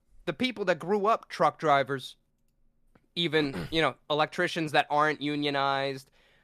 the people that grew up truck drivers, even, you know, electricians that aren't unionized,